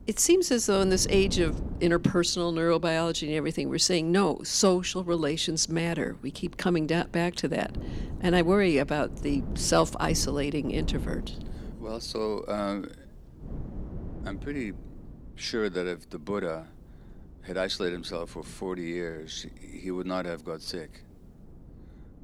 it seems as though in this age of interpersonal neurobiology and everything, we're saying, "No, social relations matter." We keep coming da- back to that. And I worry about the self-isolating introvert. Well, so um I'm pretty sure that if the Buddha had isolated himself for 40 years he would not have got sick.